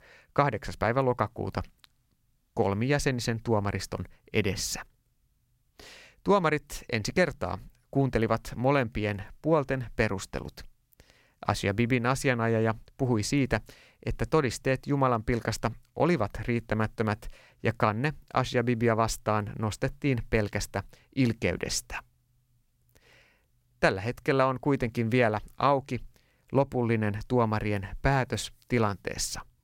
8. päivä lokakuuta kolmijäsenisen tuomariston edessä. Tuomarit ensi kertaa kuuntelivat molempien puolten perustelut. Asia Bibin asianajaja puhui siitä, että todisteet Jumalan pilkasta olivat riittämättömät ja kanne Asia Bibia vastaan nostettiin pelkästä ilkeydestä. Tällä hetkellä on kuitenkin vielä auki Lopullinen tuomarien päätös tilanteessa.